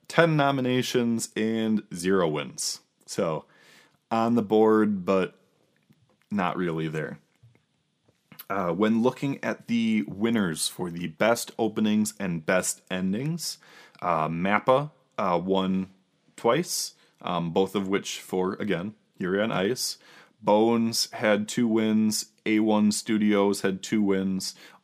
10 nominations and 0 wins. So, on the board, but not really there. Uh, when looking at the winners for the best openings and best endings, uh, Mappa uh, won twice, um, both of which for, again, Yuri on Ice. Bones had two wins, A1 Studios had two wins,